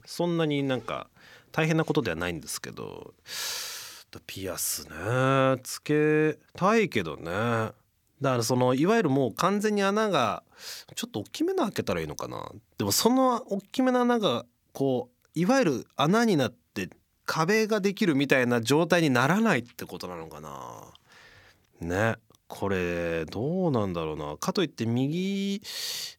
そんなになんか大変なことではないんですけどピアスねつけたいけどねだからそのいわゆるもう完全に穴がちょっと大きめの開けたらいいのかなでもその大きめの穴がこういわゆる穴になって壁ができるみたいな状態にならないってことななのかなねこれどうなんだろうなかといって右